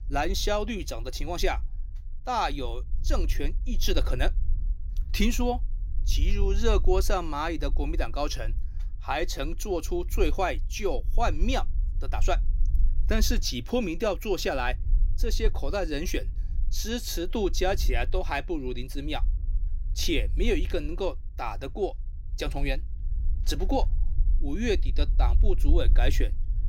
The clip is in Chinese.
蓝消绿长的情况下，大有政权意志的可能。听说，急如热锅上蚂蚁的国民党高层，还曾做出最坏就换庙。的打算，但是几波民调做下来，这些口袋人选支持度加起来都还不如林之妙，且没有一个能够打得过江崇渊，只不过五月底的党部组委改选